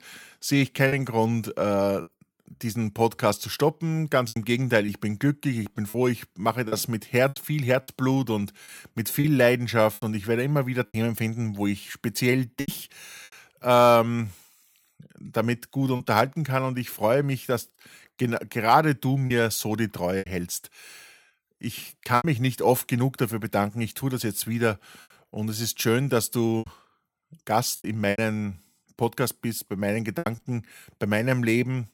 sehe ich keinen grund diesen podcast zu stoppen ganz im gegenteil ich bin glücklich ich bin froh ich mache das mit herz viel herzblut und mit viel leidenschaft und ich werde immer wieder themen finden wo ich speziell dich ähm, damit gut unterhalten kann und ich freue mich dass genau, gerade du mir so die treue hältst. Ich kann mich nicht oft genug dafür bedanken. Ich tue das jetzt wieder. Und es ist schön, dass du Gast in meinen Podcast bist, bei meinen Gedanken, bei meinem Leben